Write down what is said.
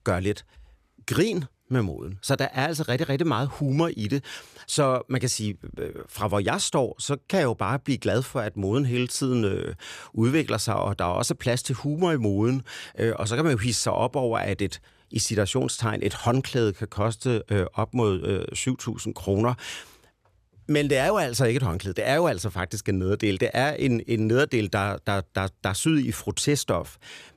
gøre lidt grin med moden. Så der er altså rigtig, rigtig meget humor i det. Så man kan sige, fra hvor jeg står, så kan jeg jo bare blive glad for, at moden hele tiden udvikler sig, og der er også plads til humor i moden. Og så kan man jo hisse sig op over, at et, i situationstegn, et håndklæde kan koste op mod 7.000 kroner. Men det er jo altså ikke et håndklæde. Det er jo altså faktisk en nederdel. Det er en, en nederdel, der syder der, der syd i frotestoff.